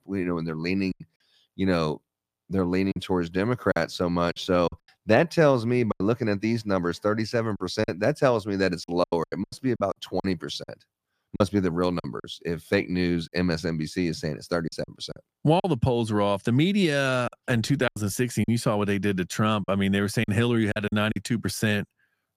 you know when they're leaning you know they're leaning towards democrats so much so that tells me by looking at these numbers 37% that tells me that it's lower it must be about 20% it must be the real numbers if fake news msnbc is saying it's 37% while the polls were off the media in 2016 you saw what they did to trump i mean they were saying hillary had a